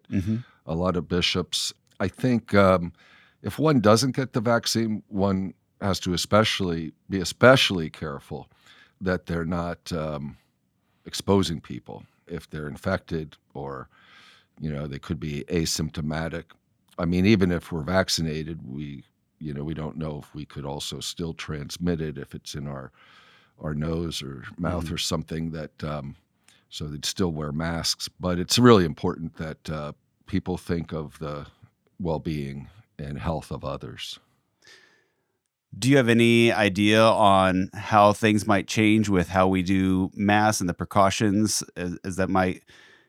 Mm -hmm. a lot of bishops. I think um, if one doesn't get the vaccine, one has to especially be especially careful that they're not um, exposing people if they're infected or, you know, they could be asymptomatic. I mean, even if we're vaccinated, we. You know, we don't know if we could also still transmit it if it's in our our nose or mouth mm-hmm. or something. That um so, they'd still wear masks. But it's really important that uh, people think of the well being and health of others. Do you have any idea on how things might change with how we do mass and the precautions as, as that might?